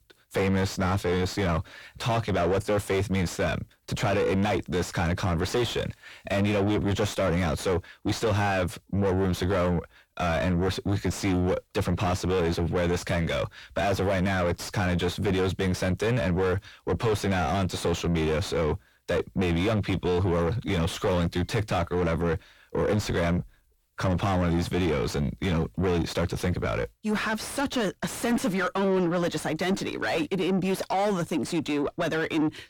famous, not famous, you know, talking about what their faith means to them to try to ignite this kind of conversation. And you know we, we're just starting out, so we still have more rooms to grow, uh, and we we could see what different possibilities of where this can go. But as of right now, it's kind of just videos being sent in, and we're we're posting that onto social media, so that maybe young people who are you know scrolling through TikTok or whatever or Instagram. Come upon one of these videos and, you know, really start to think about it. You have such a, a sense of your own religious identity, right? It imbues all the things you do, whether in